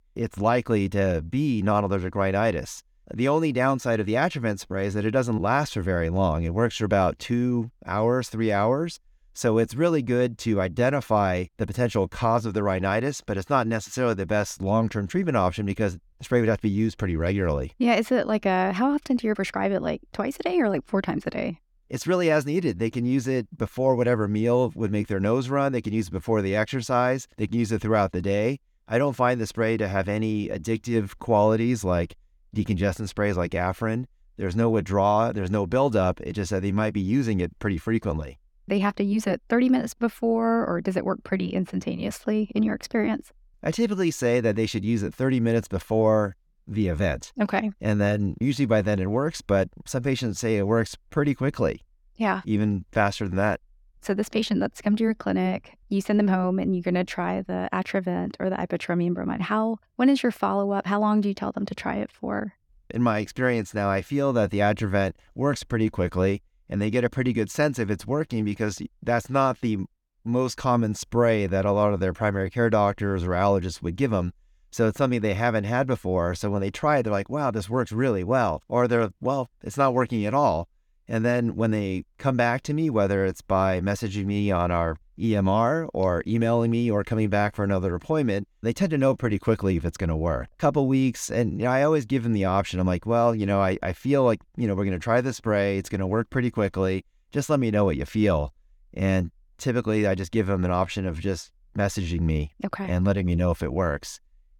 it's likely to be non-allergic rhinitis the only downside of the atrovent spray is that it doesn't last for very long it works for about two hours three hours so, it's really good to identify the potential cause of the rhinitis, but it's not necessarily the best long term treatment option because the spray would have to be used pretty regularly. Yeah. Is it like a how often do you prescribe it? Like twice a day or like four times a day? It's really as needed. They can use it before whatever meal would make their nose run. They can use it before the exercise. They can use it throughout the day. I don't find the spray to have any addictive qualities like decongestant sprays like Afrin. There's no withdrawal, there's no buildup. It just that they might be using it pretty frequently. They have to use it 30 minutes before or does it work pretty instantaneously in your experience? I typically say that they should use it 30 minutes before the event. Okay. And then usually by then it works, but some patients say it works pretty quickly. Yeah. Even faster than that. So this patient that's come to your clinic, you send them home and you're gonna try the AtraVent or the ipratromine bromide. How when is your follow-up? How long do you tell them to try it for? In my experience now, I feel that the Atrovent works pretty quickly. And they get a pretty good sense if it's working because that's not the most common spray that a lot of their primary care doctors or allergists would give them. So it's something they haven't had before. So when they try it, they're like, wow, this works really well. Or they're, well, it's not working at all. And then when they come back to me, whether it's by messaging me on our EMR or emailing me or coming back for another appointment, they tend to know pretty quickly if it's going to work. A couple weeks and you know, I always give them the option. I'm like, well, you know, I, I feel like, you know, we're going to try the spray. It's going to work pretty quickly. Just let me know what you feel. And typically I just give them an option of just messaging me okay. and letting me know if it works.